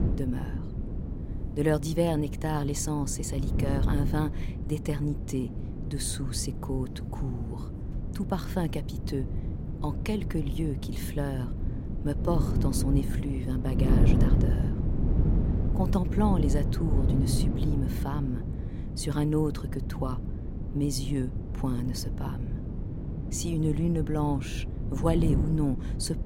demeure. De leurs divers nectars, l'essence et sa liqueur, un vin d'éternité, dessous ses côtes court. Tout parfum capiteux, en quelque lieu qu'il fleure, me porte en son effluve un bagage d'ardeur. Contemplant les atours d'une sublime femme, sur un autre que toi, mes yeux point ne se pâment. Si une lune blanche, voilée ou non, se